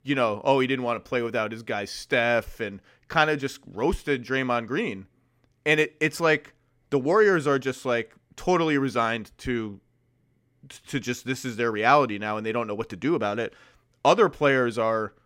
"You know, oh, he didn't want to play without his guys Steph," and kind of just roasted Draymond Green. And it it's like the Warriors are just like totally resigned to to just this is their reality now and they don't know what to do about it other players are